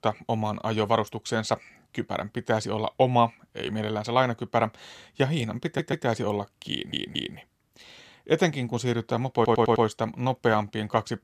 omaan ajovarustukseensa. Kypärän pitäisi olla oma, ei mielellään se lainakypärä, ja hiinan pitäisi olla kiinni. Etenkin kun siirrytään mopoista nopeampiin